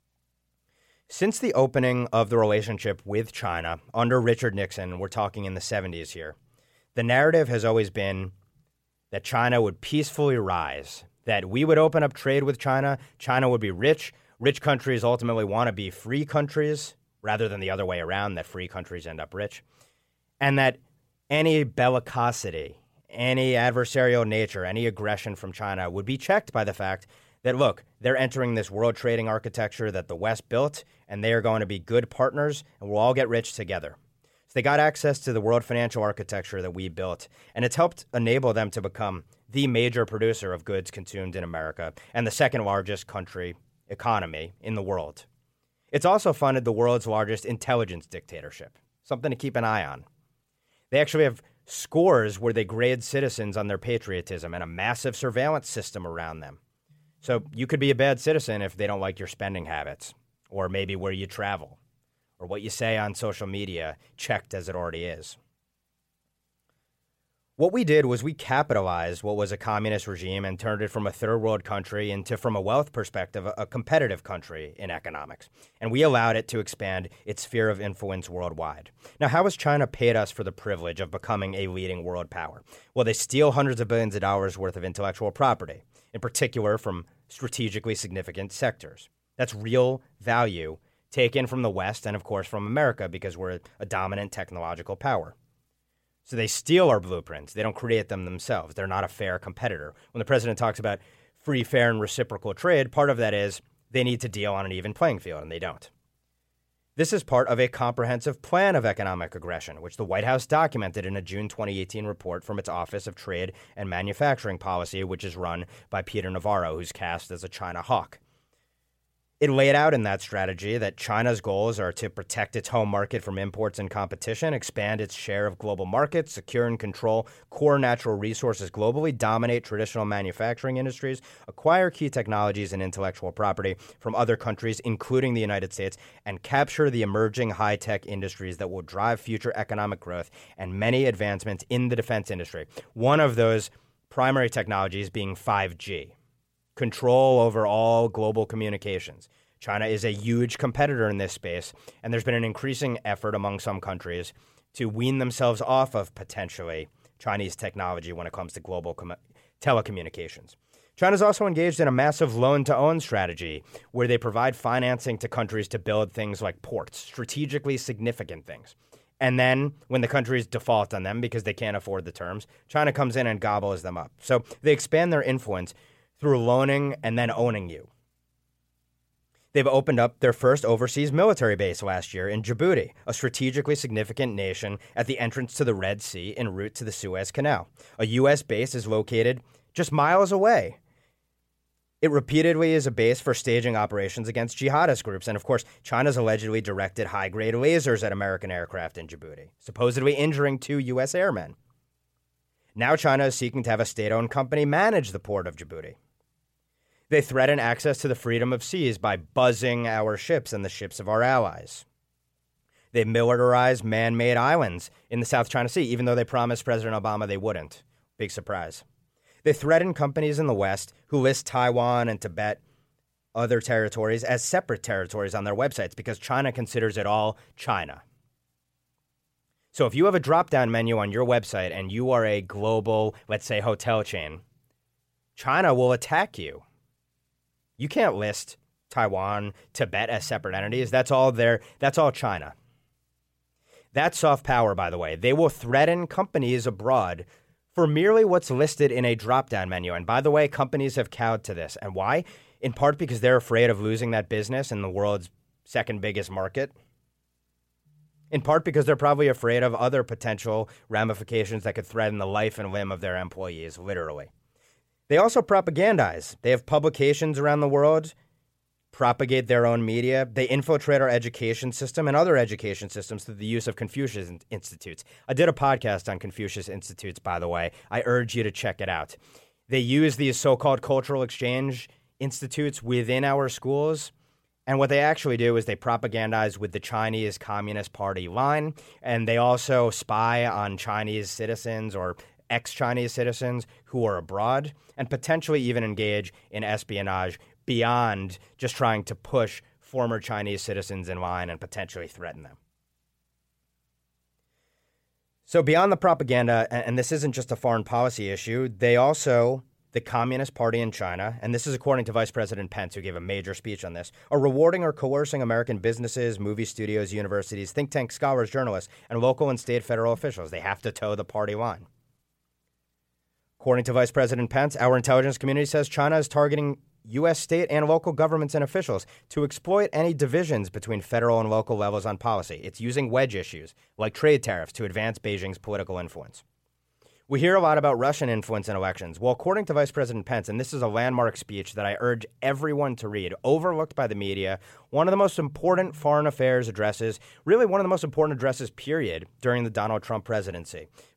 Since the opening of the relationship with China under Richard Nixon, we're talking in the 70s here, the narrative has always been that China would peacefully rise, that we would open up trade with China, China would be rich, rich countries ultimately want to be free countries rather than the other way around, that free countries end up rich, and that any bellicosity, any adversarial nature, any aggression from China would be checked by the fact. That look, they're entering this world trading architecture that the West built, and they are going to be good partners, and we'll all get rich together. So, they got access to the world financial architecture that we built, and it's helped enable them to become the major producer of goods consumed in America and the second largest country economy in the world. It's also funded the world's largest intelligence dictatorship, something to keep an eye on. They actually have scores where they grade citizens on their patriotism and a massive surveillance system around them. So, you could be a bad citizen if they don't like your spending habits, or maybe where you travel, or what you say on social media, checked as it already is. What we did was we capitalized what was a communist regime and turned it from a third world country into, from a wealth perspective, a competitive country in economics. And we allowed it to expand its sphere of influence worldwide. Now, how has China paid us for the privilege of becoming a leading world power? Well, they steal hundreds of billions of dollars worth of intellectual property. In particular, from strategically significant sectors. That's real value taken from the West and, of course, from America because we're a dominant technological power. So they steal our blueprints. They don't create them themselves. They're not a fair competitor. When the president talks about free, fair, and reciprocal trade, part of that is they need to deal on an even playing field, and they don't. This is part of a comprehensive plan of economic aggression, which the White House documented in a June 2018 report from its Office of Trade and Manufacturing Policy, which is run by Peter Navarro, who's cast as a China hawk. It laid out in that strategy that China's goals are to protect its home market from imports and competition, expand its share of global markets, secure and control core natural resources globally, dominate traditional manufacturing industries, acquire key technologies and intellectual property from other countries, including the United States, and capture the emerging high tech industries that will drive future economic growth and many advancements in the defense industry. One of those primary technologies being 5G. Control over all global communications. China is a huge competitor in this space, and there's been an increasing effort among some countries to wean themselves off of potentially Chinese technology when it comes to global telecommunications. China's also engaged in a massive loan to own strategy where they provide financing to countries to build things like ports, strategically significant things. And then when the countries default on them because they can't afford the terms, China comes in and gobbles them up. So they expand their influence. Through loaning and then owning you. They've opened up their first overseas military base last year in Djibouti, a strategically significant nation at the entrance to the Red Sea en route to the Suez Canal. A U.S. base is located just miles away. It repeatedly is a base for staging operations against jihadist groups. And of course, China's allegedly directed high grade lasers at American aircraft in Djibouti, supposedly injuring two U.S. airmen. Now China is seeking to have a state owned company manage the port of Djibouti. They threaten access to the freedom of seas by buzzing our ships and the ships of our allies. They militarize man made islands in the South China Sea, even though they promised President Obama they wouldn't. Big surprise. They threaten companies in the West who list Taiwan and Tibet, other territories, as separate territories on their websites because China considers it all China. So if you have a drop down menu on your website and you are a global, let's say, hotel chain, China will attack you. You can't list Taiwan, Tibet as separate entities. That's all there, that's all China. That's soft power by the way. They will threaten companies abroad for merely what's listed in a drop-down menu. And by the way, companies have cowed to this. And why? In part because they're afraid of losing that business in the world's second biggest market. In part because they're probably afraid of other potential ramifications that could threaten the life and limb of their employees literally. They also propagandize. They have publications around the world, propagate their own media. They infiltrate our education system and other education systems through the use of Confucius Institutes. I did a podcast on Confucius Institutes, by the way. I urge you to check it out. They use these so called cultural exchange institutes within our schools. And what they actually do is they propagandize with the Chinese Communist Party line, and they also spy on Chinese citizens or ex-Chinese citizens who are abroad and potentially even engage in espionage beyond just trying to push former Chinese citizens in line and potentially threaten them. So beyond the propaganda, and this isn't just a foreign policy issue, they also, the Communist Party in China, and this is according to Vice President Pence, who gave a major speech on this, are rewarding or coercing American businesses, movie studios, universities, think tank scholars, journalists, and local and state federal officials. They have to tow the party line. According to Vice President Pence, our intelligence community says China is targeting U.S. state and local governments and officials to exploit any divisions between federal and local levels on policy. It's using wedge issues like trade tariffs to advance Beijing's political influence. We hear a lot about Russian influence in elections. Well, according to Vice President Pence, and this is a landmark speech that I urge everyone to read, overlooked by the media, one of the most important foreign affairs addresses, really one of the most important addresses, period, during the Donald Trump presidency.